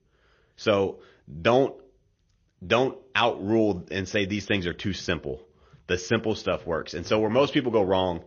So don't, don't outrule and say these things are too simple. The simple stuff works, and so where most people go wrong